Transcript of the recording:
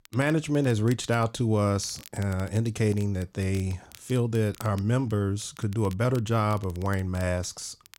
management has reached out to us uh, indicating that they feel that our members could do a better job of wearing masks